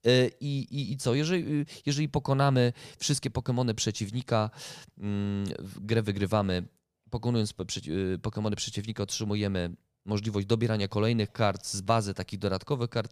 i, i, i co, jeżeli jeżeli pokonamy wszystkie pokemony przeciwnika w grę wygrywamy pokonując pokemony przeciwnika otrzymujemy Możliwość dobierania kolejnych kart z bazy, takich dodatkowych kart.